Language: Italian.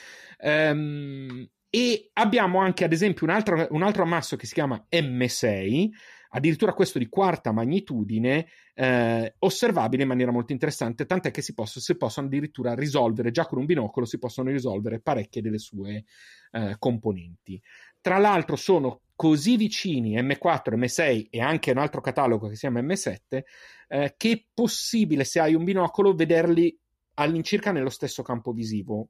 Ehm, e abbiamo anche, ad esempio, un altro, un altro ammasso che si chiama M6. Addirittura questo di quarta magnitudine, eh, osservabile in maniera molto interessante, tant'è che si, posso, si possono addirittura risolvere, già con un binocolo, si possono risolvere parecchie delle sue eh, componenti. Tra l'altro, sono così vicini, M4, M6 e anche un altro catalogo che si chiama M7, eh, che è possibile, se hai un binocolo, vederli all'incirca nello stesso campo visivo